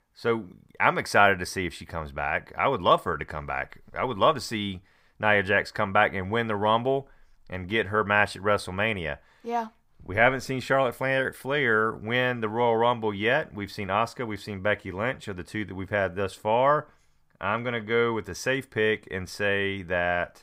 So, I'm excited to see if she comes back. I would love for her to come back. I would love to see Nia Jax come back and win the Rumble. And get her match at WrestleMania. Yeah. We haven't seen Charlotte Flair, Flair win the Royal Rumble yet. We've seen Asuka, we've seen Becky Lynch of the two that we've had thus far. I'm gonna go with the safe pick and say that